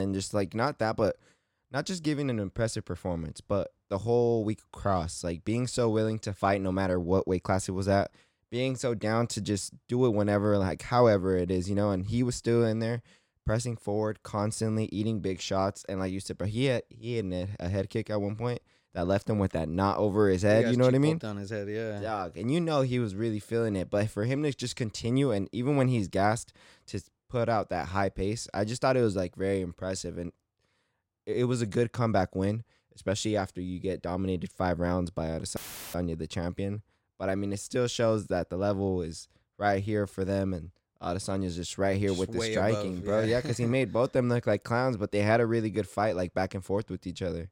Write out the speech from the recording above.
just like not that, but not just giving an impressive performance, but the whole week across, like being so willing to fight no matter what weight class it was at, being so down to just do it whenever, like however it is, you know, and he was still in there. Pressing forward constantly, eating big shots, and like you said, but he had he had a head kick at one point that left him with that knot over his he head. You know G what I mean? On his head, yeah. Dog. And you know he was really feeling it, but for him to just continue and even when he's gassed to put out that high pace, I just thought it was like very impressive, and it was a good comeback win, especially after you get dominated five rounds by Arasanya, the champion. But I mean, it still shows that the level is right here for them, and. Adesanya's just right here just with the striking, above, bro. Yeah, because yeah, he made both of them look like clowns, but they had a really good fight, like, back and forth with each other.